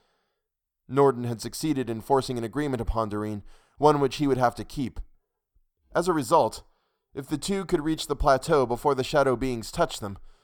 Norden had succeeded in forcing an agreement upon Doreen, one which he would have to keep. As a result, if the two could reach the plateau before the shadow beings touched them,